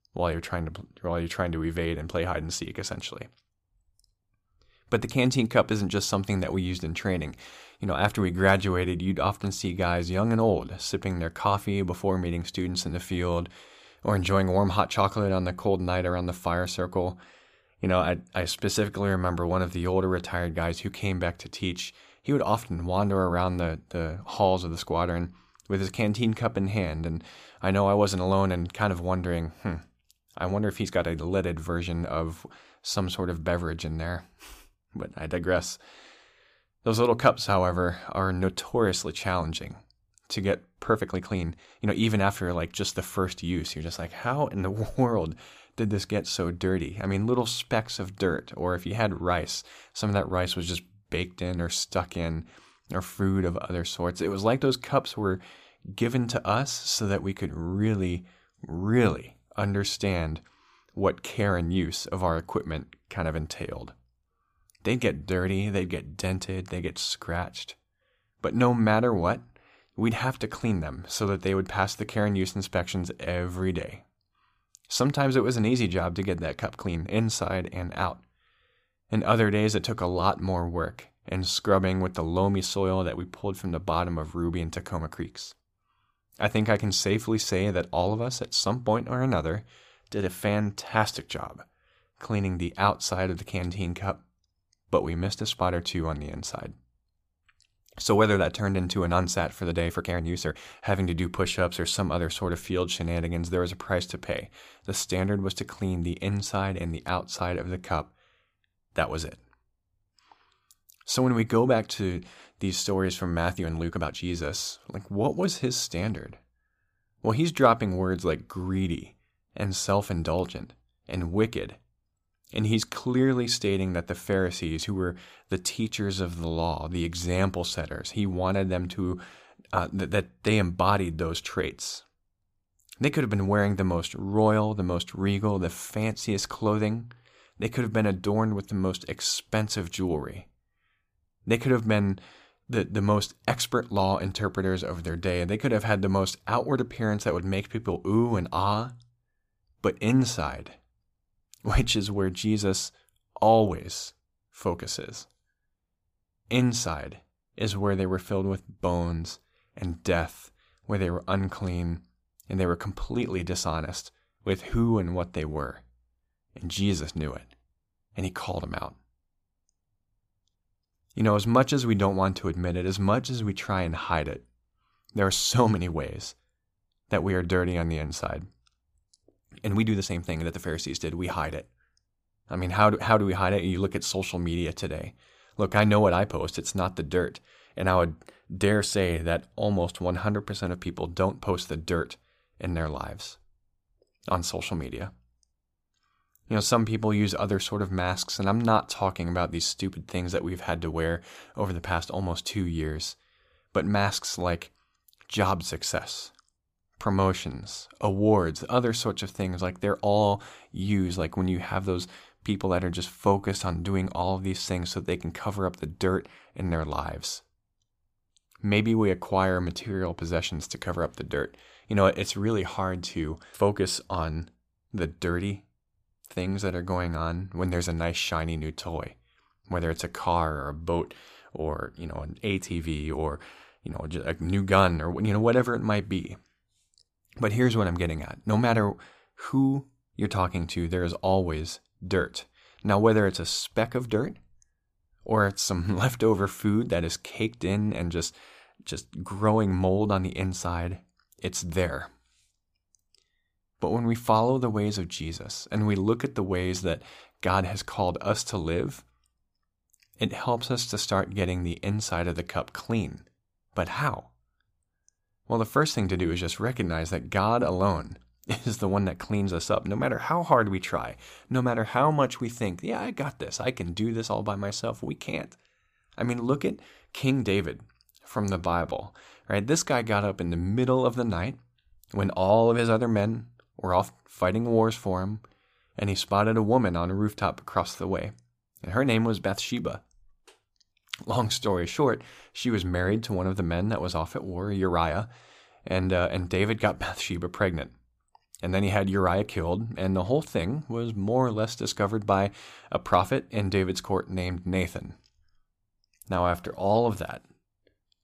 while you're trying to while you're trying to evade and play hide and seek, essentially. But the canteen cup isn't just something that we used in training. You know, after we graduated, you'd often see guys, young and old, sipping their coffee before meeting students in the field. Or enjoying warm hot chocolate on the cold night around the fire circle. You know, I, I specifically remember one of the older retired guys who came back to teach. He would often wander around the, the halls of the squadron with his canteen cup in hand. And I know I wasn't alone and kind of wondering, hmm, I wonder if he's got a lidded version of some sort of beverage in there. but I digress. Those little cups, however, are notoriously challenging to get perfectly clean you know even after like just the first use you're just like how in the world did this get so dirty i mean little specks of dirt or if you had rice some of that rice was just baked in or stuck in or food of other sorts it was like those cups were given to us so that we could really really understand what care and use of our equipment kind of entailed they'd get dirty they'd get dented they get scratched but no matter what We'd have to clean them so that they would pass the care and use inspections every day. Sometimes it was an easy job to get that cup clean, inside and out. In other days, it took a lot more work and scrubbing with the loamy soil that we pulled from the bottom of Ruby and Tacoma Creeks. I think I can safely say that all of us, at some point or another, did a fantastic job cleaning the outside of the canteen cup, but we missed a spot or two on the inside. So, whether that turned into an unsat for the day for care and use or having to do push ups or some other sort of field shenanigans, there was a price to pay. The standard was to clean the inside and the outside of the cup. That was it. So, when we go back to these stories from Matthew and Luke about Jesus, like what was his standard? Well, he's dropping words like greedy and self indulgent and wicked and he's clearly stating that the pharisees who were the teachers of the law, the example setters, he wanted them to uh, th- that they embodied those traits. they could have been wearing the most royal, the most regal, the fanciest clothing. they could have been adorned with the most expensive jewelry. they could have been the, the most expert law interpreters of their day. and they could have had the most outward appearance that would make people ooh and ah. but inside. Which is where Jesus always focuses. Inside is where they were filled with bones and death, where they were unclean and they were completely dishonest with who and what they were. And Jesus knew it and he called them out. You know, as much as we don't want to admit it, as much as we try and hide it, there are so many ways that we are dirty on the inside and we do the same thing that the pharisees did we hide it i mean how do, how do we hide it you look at social media today look i know what i post it's not the dirt and i would dare say that almost 100% of people don't post the dirt in their lives on social media you know some people use other sort of masks and i'm not talking about these stupid things that we've had to wear over the past almost two years but masks like job success Promotions, awards, other sorts of things like they're all used. Like when you have those people that are just focused on doing all of these things so they can cover up the dirt in their lives. Maybe we acquire material possessions to cover up the dirt. You know, it's really hard to focus on the dirty things that are going on when there's a nice shiny new toy, whether it's a car or a boat or you know an ATV or you know a new gun or you know whatever it might be. But here's what I'm getting at. No matter who you're talking to, there is always dirt. Now whether it's a speck of dirt or it's some leftover food that is caked in and just just growing mold on the inside, it's there. But when we follow the ways of Jesus and we look at the ways that God has called us to live, it helps us to start getting the inside of the cup clean. But how? Well the first thing to do is just recognize that God alone is the one that cleans us up no matter how hard we try no matter how much we think yeah I got this I can do this all by myself we can't I mean look at King David from the Bible right this guy got up in the middle of the night when all of his other men were off fighting wars for him and he spotted a woman on a rooftop across the way and her name was Bathsheba Long story short she was married to one of the men that was off at war Uriah and, uh, and David got Bathsheba pregnant. And then he had Uriah killed, and the whole thing was more or less discovered by a prophet in David's court named Nathan. Now, after all of that,